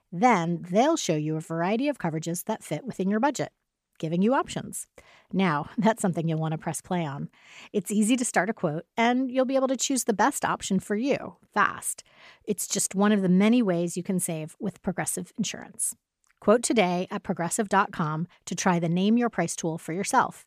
Then they'll show you a variety of coverages that fit within your budget, giving you options. Now, that's something you'll want to press play on. It's easy to start a quote, and you'll be able to choose the best option for you fast. It's just one of the many ways you can save with Progressive Insurance. Quote today at progressive.com to try the Name Your Price tool for yourself